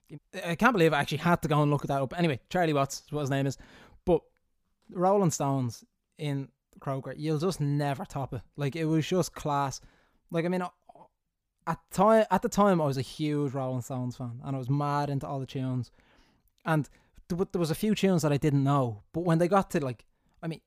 I can't believe I actually had to go and look that up. Anyway, Charlie Watts is what his name is. But Rolling Stones in Kroger, you'll just never top it. Like, it was just class. Like, I mean, at, t- at the time, I was a huge Rolling Stones fan. And I was mad into all the tunes. And th- there was a few tunes that I didn't know. But when they got to, like... I mean,